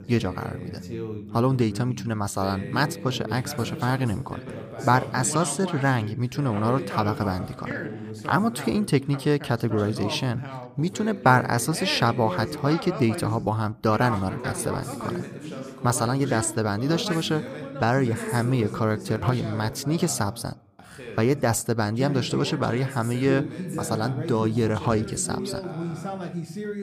یه جا قرار میده حالا اون دیتا میتونه مثلا مت باشه عکس باشه فرقی نمیکنه بر اساس رنگ میتونه اونا رو طبقه بندی کنه اما توی این تکنیک کاتگورایزیشن میتونه بر اساس شباهت‌هایی هایی که دیتا ها با هم دارن اونا رو دسته بندی کنه مثلا یه دسته بندی داشته باشه برای همه کاراکترهای متنی که سبزن و یه دسته بندی هم داشته باشه برای همه مثلا دایره هایی که سبزن